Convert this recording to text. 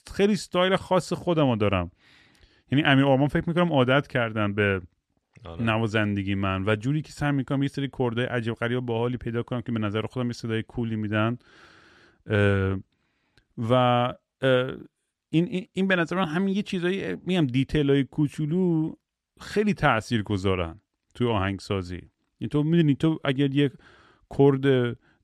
خیلی ستایل خاص خودمو دارم یعنی امیر آرمان فکر میکنم عادت کردن به نوازندگی من و جوری که سر میکنم یه سری کرده عجب قریب با حالی پیدا کنم که به نظر خودم یه صدای کولی میدن اه و اه این, این, این به نظر همین یه چیزای میگم های کوچولو خیلی تاثیر گذارن تو آهنگ سازی این یعنی تو میدونی تو اگر یک کرد